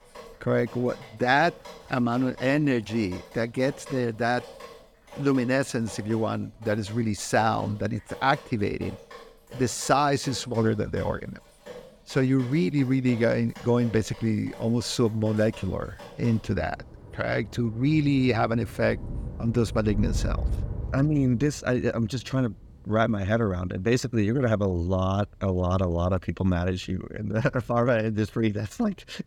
correct what that amount of energy that gets there that luminescence if you want that is really sound that it's activating the size is smaller than the organelle so you're really really going, going basically almost submolecular into that to really have an effect on those malignant self? I mean, this—I'm just trying to wrap my head around it. Basically, you're going to have a lot, a lot, a lot of people mad at you in the pharma right industry. That's like